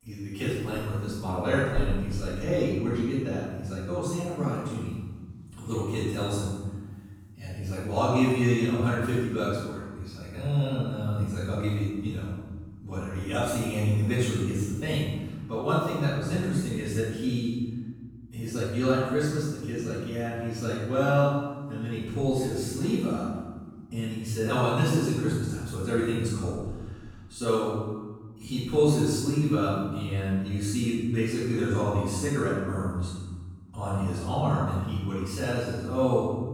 he, the kid's playing with this model airplane and he's like, hey, where'd you get that? and he's like, oh, santa brought it to me. the little kid tells him. and he's like, well, i'll give you, you know, 150 bucks for it. and he's like, i don't know. and he's like, i'll give you, you know, whatever. he ups the ante and eventually gets the thing. but one thing that was interesting is that he, he's like, you like christmas? and the kid's like, yeah. and he's like, well, and then he pulls his sleeve up and he said, oh, and this isn't christmas time, so it's everything is cold. so he pulls his sleeve up and you see basically there's all these cigarette burns on his arm and he what he says is oh